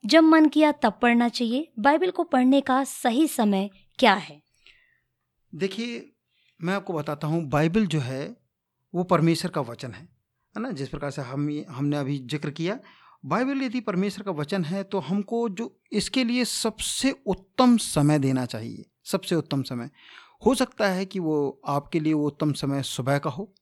जब मन किया तब पढ़ना चाहिए बाइबिल को पढ़ने का सही समय क्या है देखिए मैं आपको बताता हूँ बाइबिल जो है वो परमेश्वर का वचन है है ना जिस प्रकार से हम हमने अभी जिक्र किया बाइबल यदि परमेश्वर का वचन है तो हमको जो इसके लिए सबसे उत्तम समय देना चाहिए सबसे उत्तम समय हो सकता है कि वो आपके लिए वो उत्तम समय सुबह का हो